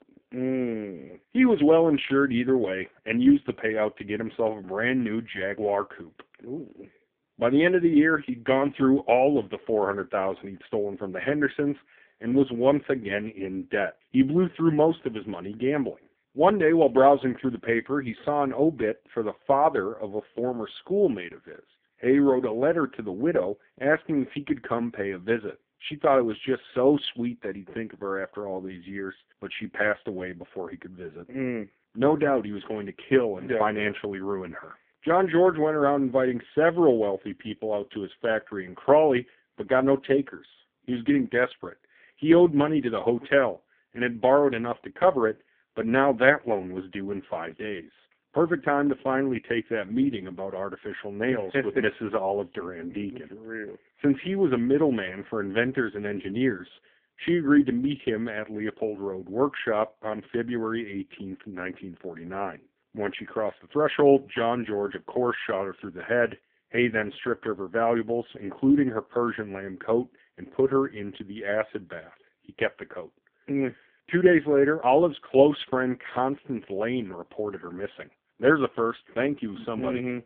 Mm. he was well insured either way and used the payout to get himself a brand new jaguar coupe Ooh. by the end of the year he'd gone through all of the four hundred thousand he'd stolen from the hendersons and was once again in debt he blew through most of his money gambling one day while browsing through the paper he saw an obit for the father of a former schoolmate of his hay wrote a letter to the widow asking if he could come pay a visit she thought it was just so sweet that he'd think of her after all these years, but she passed away before he could visit. Mm. No doubt he was going to kill and financially ruin her. John George went around inviting several wealthy people out to his factory in Crawley, but got no takers. He was getting desperate. He owed money to the hotel and had borrowed enough to cover it, but now that loan was due in five days. Perfect time to finally take that meeting about artificial nails with Mrs. Olive Duran Deacon. Since he was a middleman for inventors and engineers, she agreed to meet him at Leopold Road Workshop on February 18th, 1949. Once she crossed the threshold, John George, of course, shot her through the head. Hay then stripped her of her valuables, including her Persian lamb coat, and put her into the acid bath. He kept the coat. Mm. Two days later, Olive's close friend Constance Lane reported her missing. There's a first. Thank you, somebody.